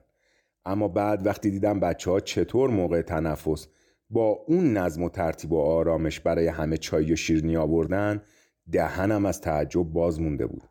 اما بعد وقتی دیدم بچه ها چطور موقع تنفس با اون نظم و ترتیب و آرامش برای همه چای و شیرنی آوردن دهنم از تعجب باز مونده بود